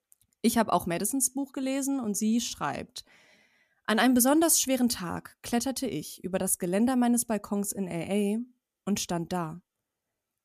Ich habe auch Madison's Buch gelesen und sie schreibt, an einem besonders schweren Tag kletterte ich über das Geländer meines Balkons in LA und stand da.